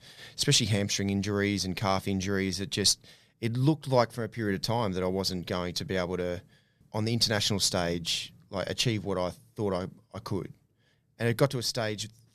hamstring injuries and calf injuries It just, it looked like for a period of time that I wasn't going to be able to, on the international stage, like achieve what I thought I, I could. And it got to a stage